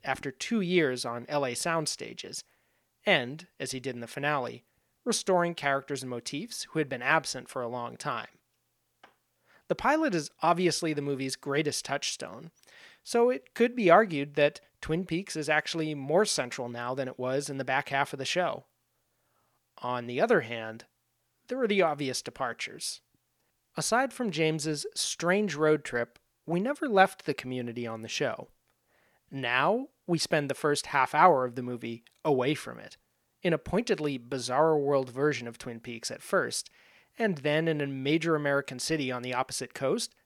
after two years on LA sound stages, and, as he did in the finale, restoring characters and motifs who had been absent for a long time. The pilot is obviously the movie's greatest touchstone, so it could be argued that Twin Peaks is actually more central now than it was in the back half of the show. On the other hand, there are the obvious departures. Aside from James's strange road trip, we never left the community on the show. Now we spend the first half hour of the movie away from it, in a pointedly bizarre world version of Twin Peaks at first, and then in a major American city on the opposite coast